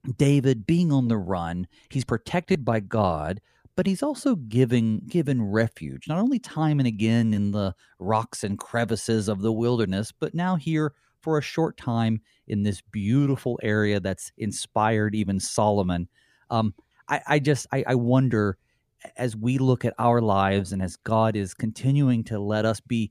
david being on the run he's protected by god but he's also giving, given refuge not only time and again in the rocks and crevices of the wilderness but now here for a short time in this beautiful area that's inspired even solomon um, I, I just I, I wonder as we look at our lives and as god is continuing to let us be